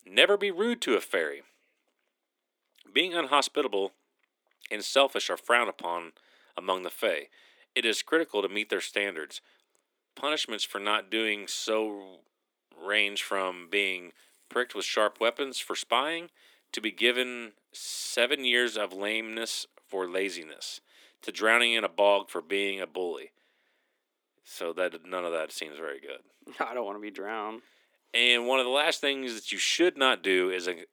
Never be rude to a fairy. Being unhospitable and selfish are frowned upon among the fae. It is critical to meet their standards. Punishments for not doing so range from being pricked with sharp weapons for spying to be given 7 years of lameness for laziness to drowning in a bog for being a bully. So that none of that seems very good. I don't want to be drowned. And one of the last things that you should not do is